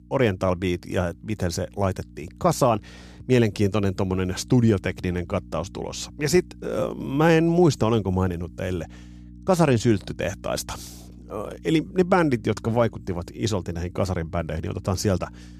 Oriental Beat ja miten se laitettiin kasaan. Mielenkiintoinen tuommoinen studiotekninen kattaus tulossa. Ja sitten mä en muista, olenko maininnut teille Kasarin sylttytehtaista. Eli ne bändit, jotka vaikuttivat isolti näihin Kasarin bändeihin, niin otetaan sieltä